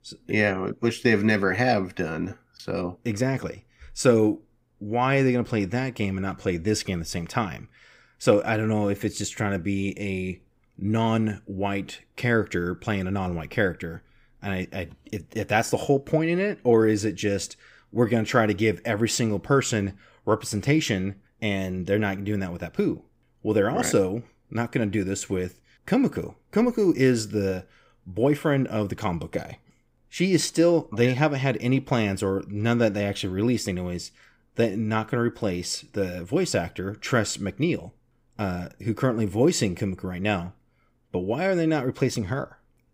yeah which they've never have done so exactly so why are they going to play that game and not play this game at the same time so I don't know if it's just trying to be a non white character playing a non-white character. And I, I if, if that's the whole point in it, or is it just we're gonna try to give every single person representation and they're not doing that with that poo? Well, they're also right. not gonna do this with Kumiko. Kumaku is the boyfriend of the comic book guy. She is still they haven't had any plans, or none that they actually released anyways, that not gonna replace the voice actor, Tress McNeil. Uh, Who currently voicing Kumiko right now? But why are they not replacing her?